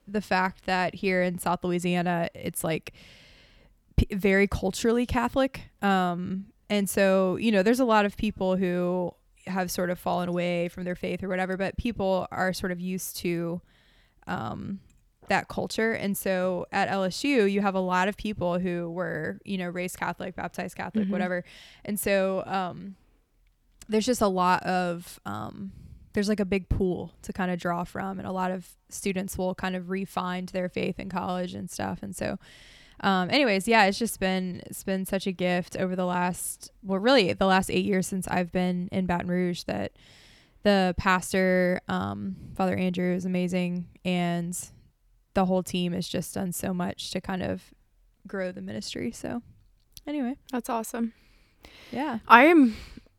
the fact that here in South Louisiana, it's like p- very culturally Catholic. Um, and so, you know, there's a lot of people who have sort of fallen away from their faith or whatever, but people are sort of used to um, that culture. And so at LSU, you have a lot of people who were, you know, raised Catholic, baptized Catholic, mm-hmm. whatever. And so um, there's just a lot of. Um, there's like a big pool to kind of draw from and a lot of students will kind of refine their faith in college and stuff and so um, anyways yeah it's just been it's been such a gift over the last well really the last eight years since I've been in Baton Rouge that the pastor um, Father Andrew is amazing and the whole team has just done so much to kind of grow the ministry so anyway, that's awesome yeah I am